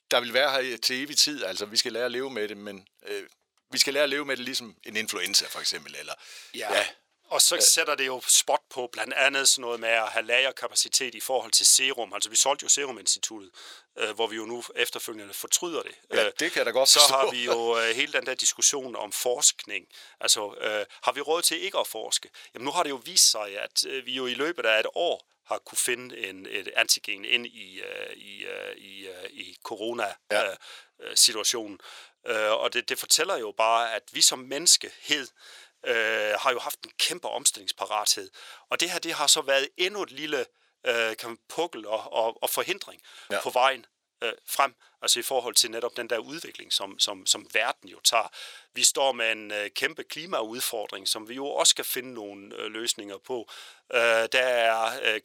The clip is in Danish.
Der vil være her til evig tid, altså vi skal lære at leve med det, men øh, vi skal lære at leve med det ligesom en influenza for eksempel. Eller... Ja. Ja. Og så sætter det jo spot på blandt andet sådan noget med at have lagerkapacitet i forhold til serum. Altså vi solgte jo Seruminstituttet, øh, hvor vi jo nu efterfølgende fortryder det. Ja, det kan da godt så forstå. Så har vi jo hele den der diskussion om forskning. Altså øh, har vi råd til ikke at forske? Jamen nu har det jo vist sig, at øh, vi jo i løbet af et år, har kunne finde en, et antigen ind i corona-situationen. Og det fortæller jo bare, at vi som menneskehed øh, har jo haft en kæmpe omstillingsparathed, og det her det har så været endnu et lille øh, kan man, pukkel og, og, og forhindring ja. på vejen øh, frem, altså i forhold til netop den der udvikling, som, som, som verden jo tager. Vi står med en øh, kæmpe klimaudfordring, som vi jo også skal finde nogle øh, løsninger på der er